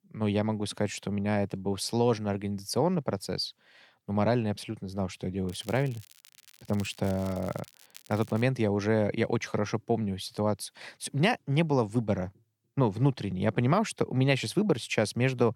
ну, я могу сказать, что у меня это был сложный организационный процесс, но морально я абсолютно знал, что я делаю все правильно, потому что на тот момент я уже, я очень хорошо помню ситуацию. У меня не было выбора, ну, внутренне. Я понимал, что у меня сейчас выбор сейчас между.